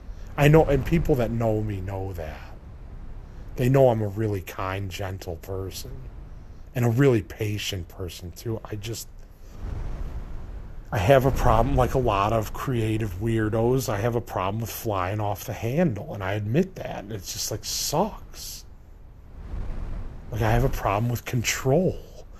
i know and people that know me know that they know i'm a really kind gentle person and a really patient person too i just I have a problem, like a lot of creative weirdos. I have a problem with flying off the handle, and I admit that. And it's just like, sucks. Like, I have a problem with control,